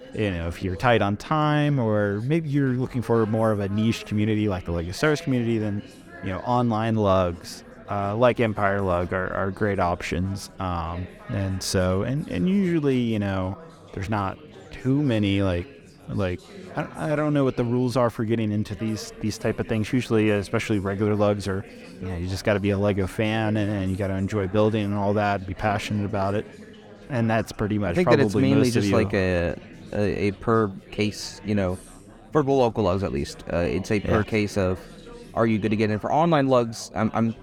you know, if you're tight on time or maybe you're looking for more of a niche community like the Lego Stars community, then, you know, online lugs, uh, like Empire Lug are, are great options. Um, and so, and, and usually, you know, there's not too many, like, like, I, I don't know what the rules are for getting into these, these type of things. Usually, especially regular lugs are, yeah, you, know, you just got to be a Lego fan, and, and you got to enjoy building and all that. Be passionate about it, and that's pretty much. I think probably that it's mainly just like a, a a per case. You know, for local lugs at least, uh, it's a per yeah. case of. Are you good to get in for online lugs? I'm I'm